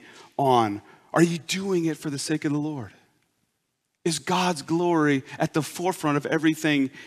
on, are you doing it for the sake of the Lord? Is God's glory at the forefront of everything